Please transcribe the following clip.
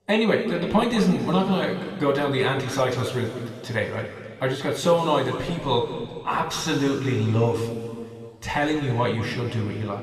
anyway the, the point isn't we're not going to go down the anti-cyclist route today right I just got so annoyed that people absolutely love telling you what you should do with your, li-